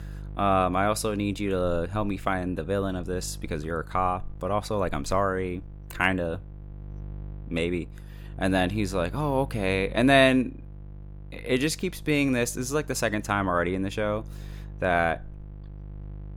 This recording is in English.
I also need you to help me find the villain of this because you're a cop, but also like I'm sorry." Kind of maybe, and then he's like, "Oh, okay." And then it just keeps being this. This is like the second time already in the show that.